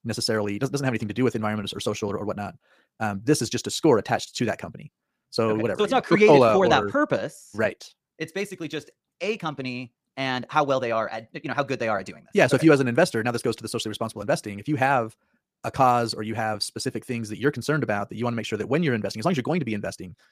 necessarily doesn't, doesn't have anything to do with environment or social or, or whatnot um, this is just a score attached to that company. So, okay. whatever. So, it's not created Ola for that purpose. Right. It's basically just a company and how well they are at, you know, how good they are at doing this. Yeah. So, okay. if you, as an investor, now this goes to the socially responsible investing, if you have a cause or you have specific things that you're concerned about that you want to make sure that when you're investing, as long as you're going to be investing,